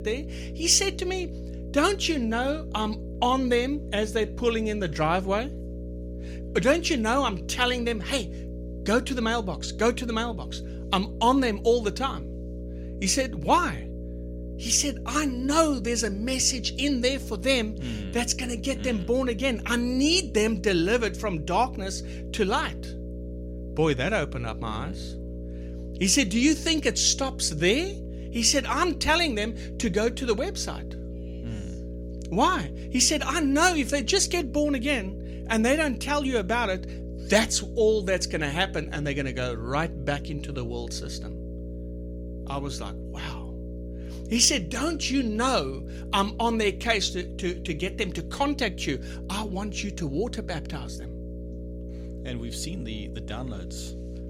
there? He said to me, Don't you know I'm on them as they're pulling in the driveway? Don't you know I'm telling them, Hey, go to the mailbox, go to the mailbox. I'm on them all the time. He said, Why? He said, I know there's a message in there for them mm. that's going to get mm. them born again. I need them delivered from darkness to light. Boy, that opened up my eyes. Mm. He said, Do you think it stops there? He said, I'm telling them to go to the website. Yes. Mm. Why? He said, I know if they just get born again and they don't tell you about it, that's all that's going to happen and they're going to go right back into the world system. I was like, Wow. He said, "Don't you know I'm on their case to, to, to get them to contact you? I want you to water baptize them." And we've seen the, the downloads on